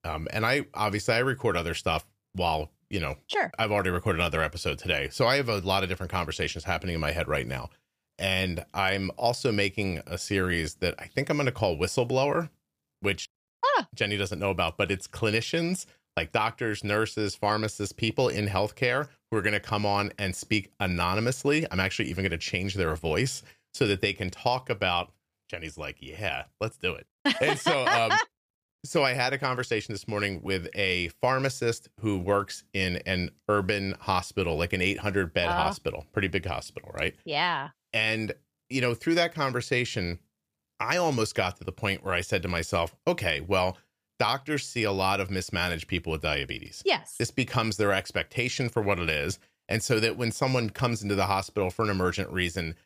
Um, and I obviously I record other stuff while you know, sure, I've already recorded another episode today, so I have a lot of different conversations happening in my head right now. And I'm also making a series that I think I'm gonna call Whistleblower, which ah. Jenny doesn't know about, but it's clinicians, like doctors, nurses, pharmacists, people in healthcare who are gonna come on and speak anonymously. I'm actually even gonna change their voice so that they can talk about. Jenny's like, yeah, let's do it. And so, um, so I had a conversation this morning with a pharmacist who works in an urban hospital, like an 800 bed oh. hospital, pretty big hospital, right? Yeah and you know through that conversation i almost got to the point where i said to myself okay well doctors see a lot of mismanaged people with diabetes yes this becomes their expectation for what it is and so that when someone comes into the hospital for an emergent reason